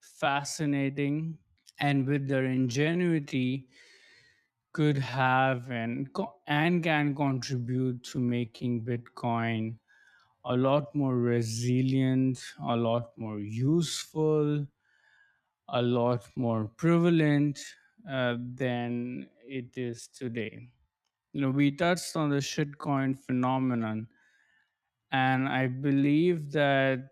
fascinating and with their ingenuity could have and, and can contribute to making Bitcoin a lot more resilient, a lot more useful, a lot more prevalent uh, than it is today. Now, we touched on the shitcoin phenomenon, and I believe that